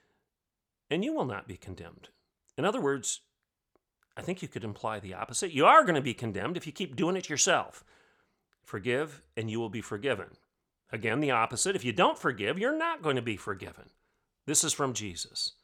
And you will not be condemned. In other words, I think you could imply the opposite. You are going to be condemned if you keep doing it yourself. Forgive, and you will be forgiven. Again, the opposite. If you don't forgive, you're not going to be forgiven. This is from Jesus.